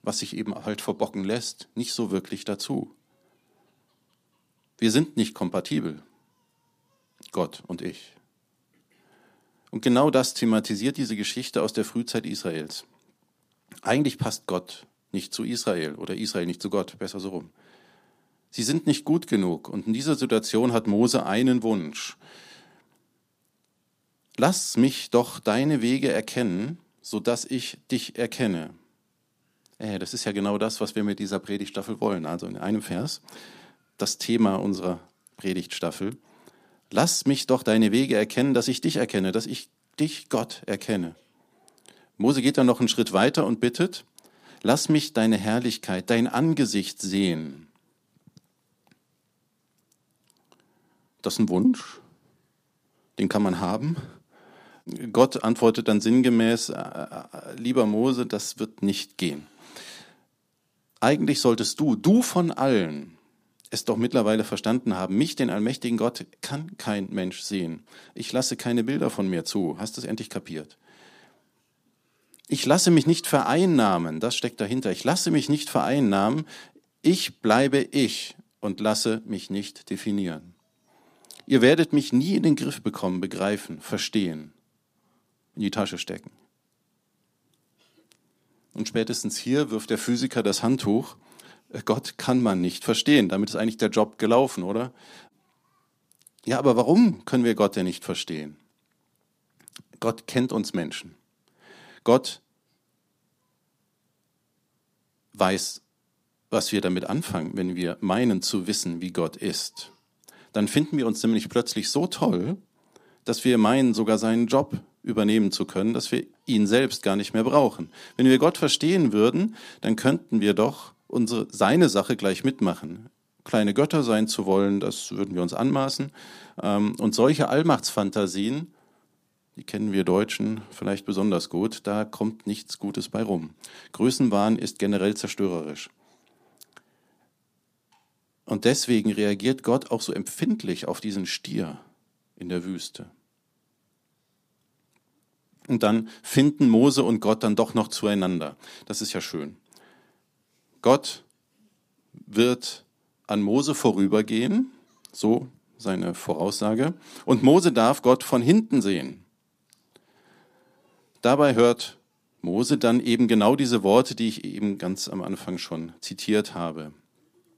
was sich eben halt verbocken lässt, nicht so wirklich dazu. Wir sind nicht kompatibel, Gott und ich. Und genau das thematisiert diese Geschichte aus der Frühzeit Israels. Eigentlich passt Gott nicht zu Israel oder Israel nicht zu Gott, besser so rum. Sie sind nicht gut genug und in dieser Situation hat Mose einen Wunsch. Lass mich doch deine Wege erkennen sodass ich dich erkenne. Äh, das ist ja genau das, was wir mit dieser Predigtstaffel wollen. Also in einem Vers, das Thema unserer Predigtstaffel. Lass mich doch deine Wege erkennen, dass ich dich erkenne, dass ich dich Gott erkenne. Mose geht dann noch einen Schritt weiter und bittet, lass mich deine Herrlichkeit, dein Angesicht sehen. Das ist ein Wunsch, den kann man haben. Gott antwortet dann sinngemäß, lieber Mose, das wird nicht gehen. Eigentlich solltest du, du von allen, es doch mittlerweile verstanden haben. Mich, den allmächtigen Gott, kann kein Mensch sehen. Ich lasse keine Bilder von mir zu. Hast du es endlich kapiert? Ich lasse mich nicht vereinnahmen. Das steckt dahinter. Ich lasse mich nicht vereinnahmen. Ich bleibe ich und lasse mich nicht definieren. Ihr werdet mich nie in den Griff bekommen, begreifen, verstehen in die Tasche stecken. Und spätestens hier wirft der Physiker das Handtuch, Gott kann man nicht verstehen, damit ist eigentlich der Job gelaufen, oder? Ja, aber warum können wir Gott denn nicht verstehen? Gott kennt uns Menschen. Gott weiß, was wir damit anfangen, wenn wir meinen zu wissen, wie Gott ist. Dann finden wir uns nämlich plötzlich so toll, dass wir meinen sogar seinen Job übernehmen zu können, dass wir ihn selbst gar nicht mehr brauchen. Wenn wir Gott verstehen würden, dann könnten wir doch unsere, seine Sache gleich mitmachen, kleine Götter sein zu wollen, das würden wir uns anmaßen. Und solche Allmachtsfantasien, die kennen wir Deutschen vielleicht besonders gut. Da kommt nichts Gutes bei rum. Größenwahn ist generell zerstörerisch. Und deswegen reagiert Gott auch so empfindlich auf diesen Stier in der Wüste. Und dann finden Mose und Gott dann doch noch zueinander. Das ist ja schön. Gott wird an Mose vorübergehen, so seine Voraussage. Und Mose darf Gott von hinten sehen. Dabei hört Mose dann eben genau diese Worte, die ich eben ganz am Anfang schon zitiert habe.